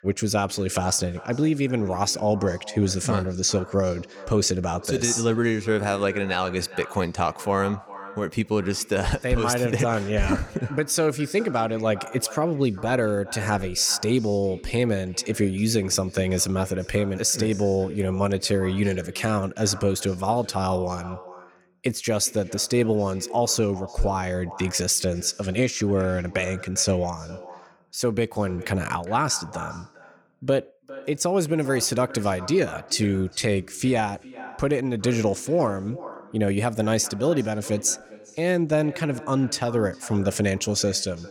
which was absolutely fascinating. I believe even Ross Albrecht, who was the founder huh. of The Silk Road, posted about this. So did Liberty Reserve have like an analogous Bitcoin talk forum? Where people are just uh, they might have it. done, yeah, but so if you think about it, like it's probably better to have a stable payment if you're using something as a method of payment, a stable you know monetary unit of account as opposed to a volatile one. It's just that the stable ones also required the existence of an issuer and a bank and so on. So Bitcoin kind of outlasted them. But it's always been a very seductive idea to take Fiat, put it in a digital form. You know, you have the nice stability benefits and then kind of untether it from the financial system